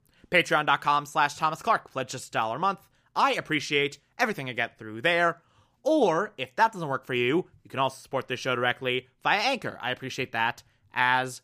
Patreon.com slash Thomas Clark pledge just a dollar a month. I appreciate everything I get through there. Or if that doesn't work for you, you can also support this show directly via anchor. I appreciate that as